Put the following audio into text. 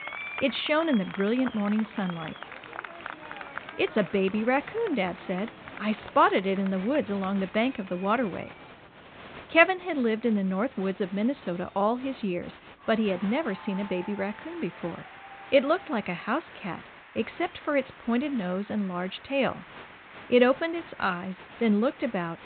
It shone in the brilliant morning sunlight. It's a baby raccoon, Dad said. I spotted it in the woods along the bank of the waterway. Kevin had lived in the north woods of Minnesota all his years, but he had never seen a baby raccoon before. It looked like a house cat except for its pointed nose and large tail. It opened its eyes, then looked about